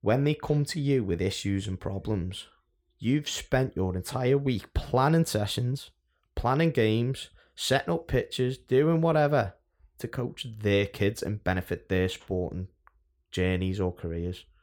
when they come to you with issues and problems. You've spent your entire week planning sessions, planning games, setting up pitches, doing whatever to coach their kids and benefit their sporting journeys or careers.